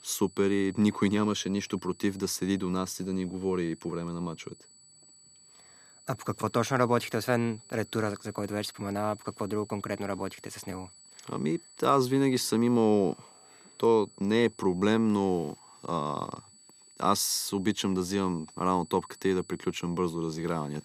супер и никой нямаше нищо против да седи до нас и да ни говори по време на матчовете. А по какво точно работихте, освен ретура, за който вече спомена, по какво друго конкретно работихте с него? Ами, аз винаги съм имал... То не е проблем, но а... аз обичам да взимам рано топката и да приключвам бързо